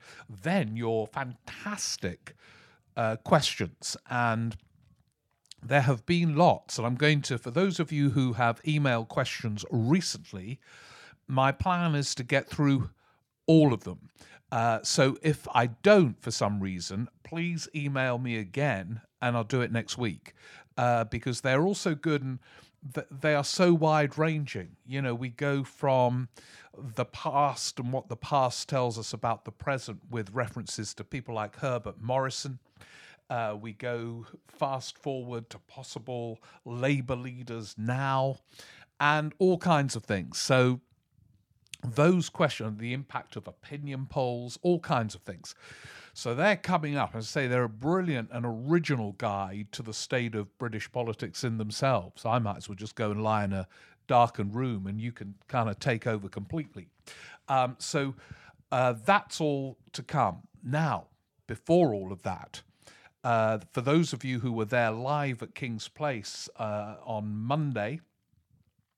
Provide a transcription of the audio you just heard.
Then your fantastic uh, questions and there have been lots and i'm going to for those of you who have emailed questions recently my plan is to get through all of them uh, so if i don't for some reason please email me again and i'll do it next week uh, because they're also good and they are so wide ranging you know we go from the past and what the past tells us about the present with references to people like herbert morrison uh, we go fast forward to possible Labour leaders now, and all kinds of things. So, those questions, the impact of opinion polls, all kinds of things. So they're coming up, and say they're a brilliant and original guide to the state of British politics in themselves. I might as well just go and lie in a darkened room, and you can kind of take over completely. Um, so uh, that's all to come now. Before all of that. Uh, for those of you who were there live at King's Place uh, on Monday,